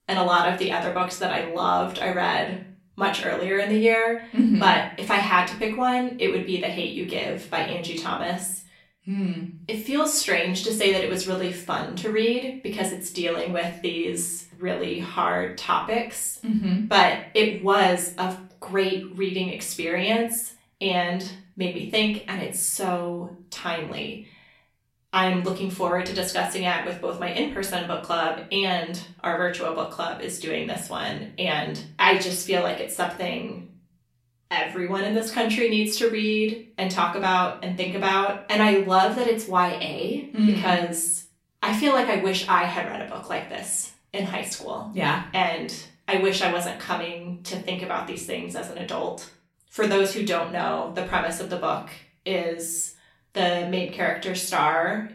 And a lot of the other books that I loved, I read much earlier in the year. Mm-hmm. But if I had to pick one, it would be The Hate You Give by Angie Thomas. Hmm. It feels strange to say that it was really fun to read because it's dealing with these really hard topics. Mm-hmm. But it was a great reading experience and made me think, and it's so timely. I'm looking forward to discussing it with both my in person book club and our virtual book club is doing this one. And I just feel like it's something everyone in this country needs to read and talk about and think about. And I love that it's YA mm-hmm. because I feel like I wish I had read a book like this in high school. Yeah. And I wish I wasn't coming to think about these things as an adult. For those who don't know, the premise of the book is. The main character star